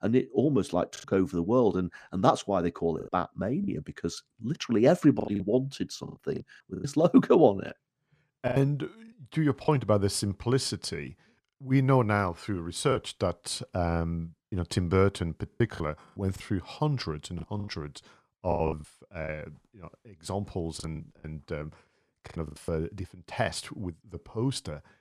And it almost like took over the world. And and that's why they call it Batmania, because literally everybody wanted something with this logo on it. And to your point about the simplicity, we know now through research that um... You know, Tim Burton, in particular, went through hundreds and hundreds of uh, you know, examples and, and um, kind of uh, different tests with the poster.